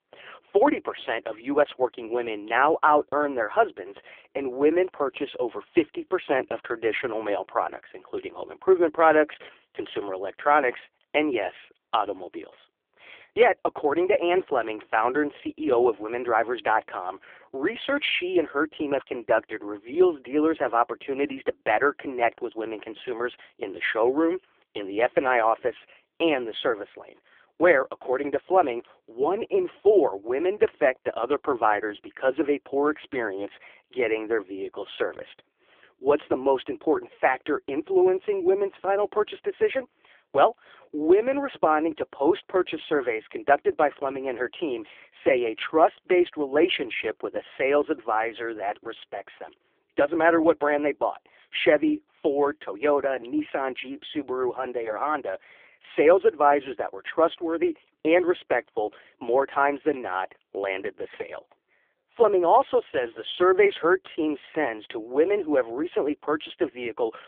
40% of u.s working women now out-earn their husbands and women purchase over 50% of traditional male products including home improvement products consumer electronics and yes automobiles yet according to anne fleming founder and ceo of womendrivers.com research she and her team have conducted reveals dealers have opportunities to better connect with women consumers in the showroom in the f&i office and the service lane, where, according to Fleming, one in four women defect to other providers because of a poor experience getting their vehicle serviced. What's the most important factor influencing women's final purchase decision? Well, women responding to post purchase surveys conducted by Fleming and her team say a trust based relationship with a sales advisor that respects them. Doesn't matter what brand they bought, Chevy, Ford, Toyota, Nissan, Jeep, Subaru, Hyundai, or Honda, sales advisors that were trustworthy and respectful more times than not landed the sale. Fleming also says the surveys her team sends to women who have recently purchased a vehicle